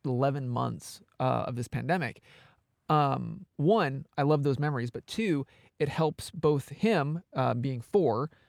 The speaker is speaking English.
11 months uh, of this pandemic. Um, one, I love those memories, but two, it helps both him uh, being four,